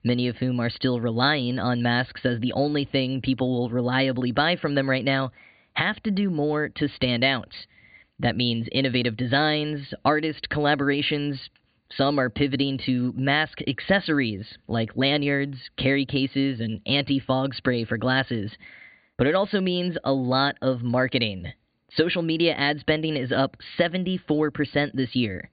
many of whom are still relying on masks as the only thing people will reliably buy from them right now, have to do more to stand out. That means innovative designs, artist collaborations, some are pivoting to mask accessories like lanyards, carry cases, and anti fog spray for glasses. But it also means a lot of marketing. Social media ad spending is up 74% this year.